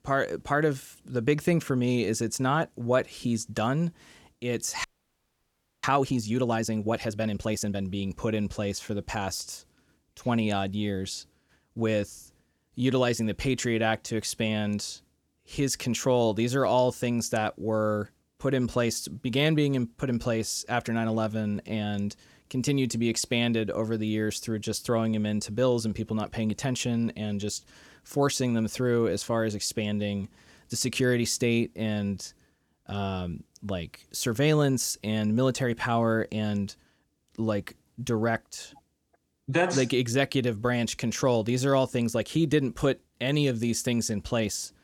part part of the big thing for me is it's not what he's done, it's how he's utilizing what has been in place and been being put in place for the past 20 odd years with utilizing the Patriot Act to expand his control these are all things that were put in place began being in, put in place after 9-11 and continued to be expanded over the years through just throwing them into bills and people not paying attention and just forcing them through as far as expanding the security state and um, like surveillance and military power and like direct that's like executive branch control these are all things like he didn't put any of these things in place